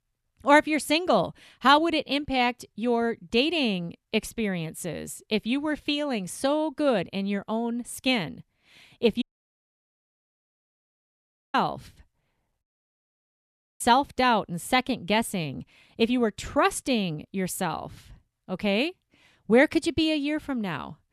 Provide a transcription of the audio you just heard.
Or if you're single, how would it impact your dating experiences if you were feeling so good in your own skin? If you yourself, self doubt and second guessing. If you were trusting yourself, okay, where could you be a year from now?